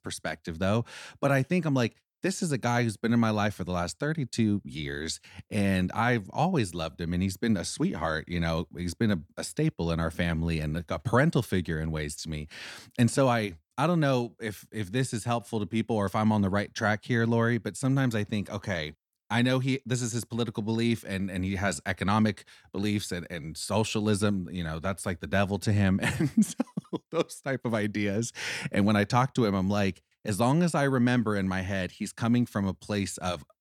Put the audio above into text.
perspective though, but I think I'm like this is a guy who's been in my life for the last 32 years and I've always loved him and he's been a sweetheart, you know. He's been a, a staple in our family and like a parental figure in ways to me. And so I I don't know if if this is helpful to people or if I'm on the right track here, Lori, but sometimes I think okay, i know he this is his political belief and and he has economic beliefs and, and socialism you know that's like the devil to him and so those type of ideas and when i talk to him i'm like as long as i remember in my head he's coming from a place of